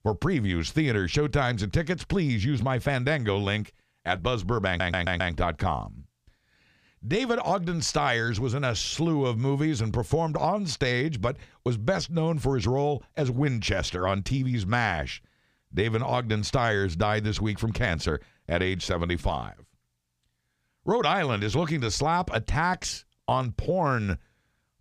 For previews, theaters, showtimes, and tickets, please use my Fandango link at BuzzBurbank.com. David Ogden Stiers was in a slew of movies and performed on stage but was best known for his role as Winchester on TV's MASH. David Ogden Stiers died this week from cancer at age 75. Rhode Island is looking to slap a tax on porn.